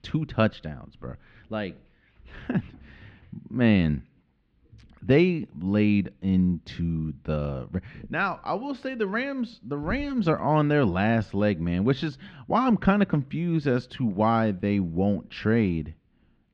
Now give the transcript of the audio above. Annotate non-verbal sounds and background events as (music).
two touchdowns, bro. Like, (laughs) man they laid into the Now, I will say the Rams, the Rams are on their last leg, man, which is why I'm kind of confused as to why they won't trade